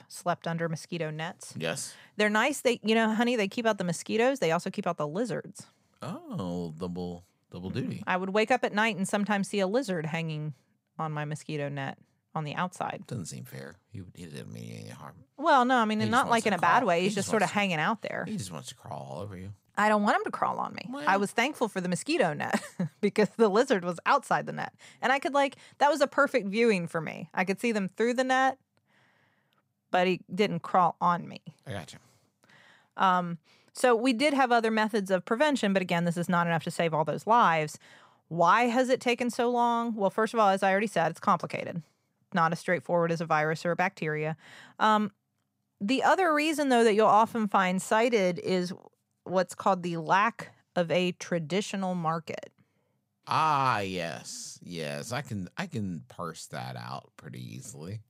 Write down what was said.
slept under mosquito nets. Yes, they're nice. They, you know, honey, they keep out the mosquitoes. They also keep out the lizards. Oh, double, double duty! I would wake up at night and sometimes see a lizard hanging on my mosquito net on the outside. Doesn't seem fair. He, he didn't mean any harm. Well, no, I mean he not like in a crawl. bad way. He he he's just, just sort of to, hanging out there. He just wants to crawl all over you. I don't want him to crawl on me. Well, I was thankful for the mosquito net because the lizard was outside the net. And I could, like, that was a perfect viewing for me. I could see them through the net, but he didn't crawl on me. I got you. Um, so we did have other methods of prevention, but again, this is not enough to save all those lives. Why has it taken so long? Well, first of all, as I already said, it's complicated, not as straightforward as a virus or a bacteria. Um, the other reason, though, that you'll often find cited is. What's called the lack of a traditional market. Ah, yes, yes, I can, I can parse that out pretty easily.